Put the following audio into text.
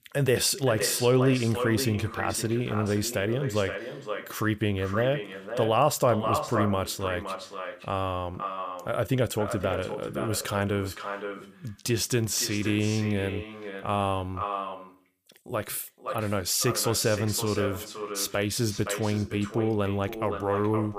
and this like slowly increasing capacity in these stadiums like creeping in there the last time it was pretty much like um i think i talked about it it was kind of distance seating and um like i don't know six or seven sort of spaces between people and like a row